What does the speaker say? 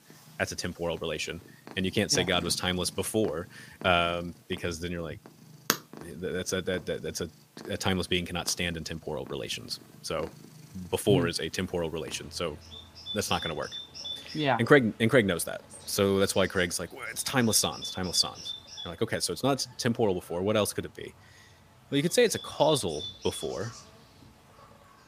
That's a temporal relation and you can't say yeah. God was timeless before um, because then you're like that's a, that, that, that's a, a timeless being cannot stand in temporal relations so before mm-hmm. is a temporal relation so that's not going to work yeah and Craig and Craig knows that so that's why Craig's like well it's timeless sons timeless sons and like okay so it's not temporal before what else could it be well you could say it's a causal before.